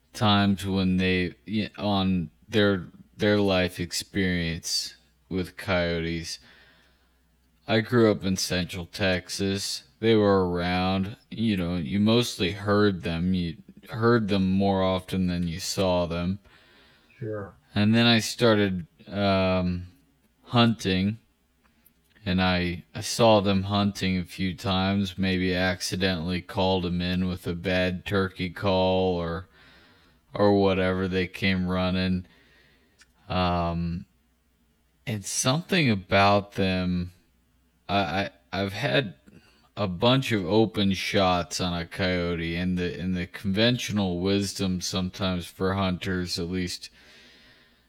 times when they on their their life experience with coyotes i grew up in central texas they were around you know you mostly heard them you heard them more often than you saw them and then I started, um, hunting and I, I saw them hunting a few times, maybe accidentally called them in with a bad turkey call or, or whatever they came running. Um, and something about them, I I've had a bunch of open shots on a coyote and the, in the conventional wisdom sometimes for hunters, at least,